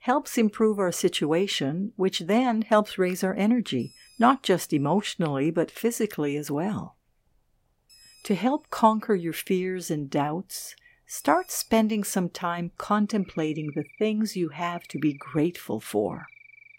Helps improve our situation, which then helps raise our energy, not just emotionally, but physically as well. To help conquer your fears and doubts, start spending some time contemplating the things you have to be grateful for.